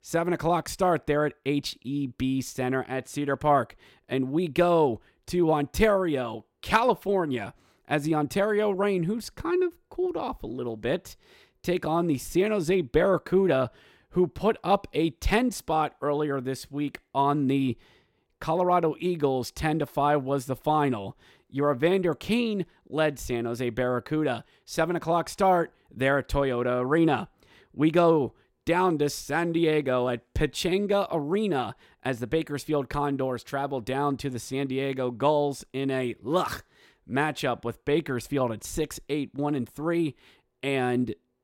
7 o'clock start there at HEB Center at Cedar Park. And we go to Ontario, California, as the Ontario rain, who's kind of cooled off a little bit, Take on the San Jose Barracuda, who put up a 10 spot earlier this week on the Colorado Eagles. 10 to 5 was the final. Your Vanderkeen led San Jose Barracuda. 7 o'clock start there at Toyota Arena. We go down to San Diego at Pachanga Arena as the Bakersfield Condors travel down to the San Diego Gulls in a ugh, matchup with Bakersfield at 6 8 1 and 3. And